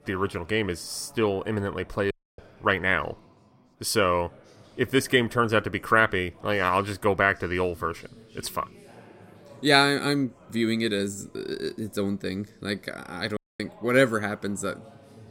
the original game, is still imminently playable right now. So if this game turns out to be crappy, like I'll just go back to the old version. It's fine. Yeah, I'm viewing it as its own thing. Like, I don't think whatever happens that